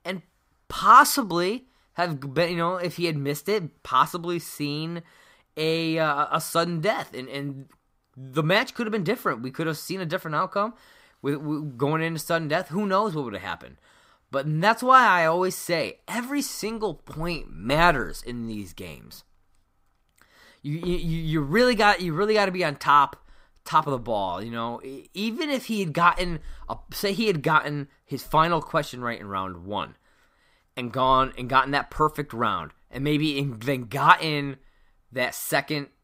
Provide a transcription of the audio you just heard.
and possibly have been you know if he had missed it, possibly seen. A uh, a sudden death and, and the match could have been different. We could have seen a different outcome with, with going into sudden death. Who knows what would have happened? But that's why I always say every single point matters in these games. You you, you really got you really got to be on top top of the ball. You know, even if he had gotten a, say he had gotten his final question right in round one, and gone and gotten that perfect round, and maybe then gotten. That second,